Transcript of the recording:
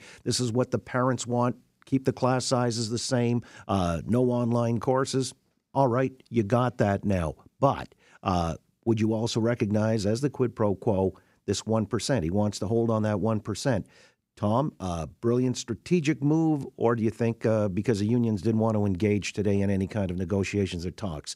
this is what the parents want keep the class sizes the same, uh, no online courses. All right, you got that now. But uh, would you also recognize as the quid pro quo this 1%? He wants to hold on that 1%. Tom, a uh, brilliant strategic move, or do you think uh, because the unions didn't want to engage today in any kind of negotiations or talks,